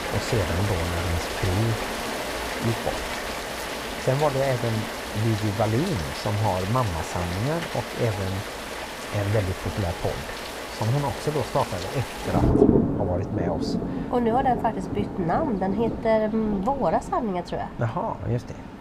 och sedan då när hans fru gick bort. Sen valde jag även Vivi Wallin som har Mammasanningar och även en väldigt populär podd som hon också då startade efter att har varit med oss. Och nu har den faktiskt bytt namn. Den heter Våra sanningar tror jag. Jaha, just det.